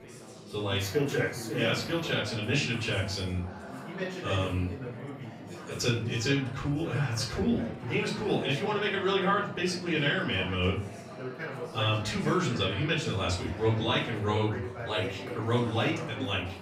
so like skill checks yeah, yeah skill checks and initiative checks and um it's a it's a cool yeah, it's cool the game is cool and if you want to make it really hard it's basically an iron man mode um two versions of it you mentioned it last week roguelike and rogue like rogue light and like